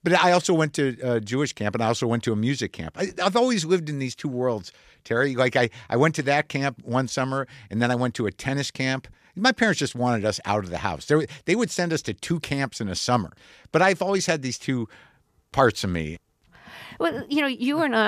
But I also went to a Jewish camp and I also went to a music camp. I, I've always lived in these two worlds, Terry. Like, I, I went to that camp one summer and then I went to a tennis camp. My parents just wanted us out of the house. They're, they would send us to two camps in a summer. But I've always had these two parts of me. Well, you know, you and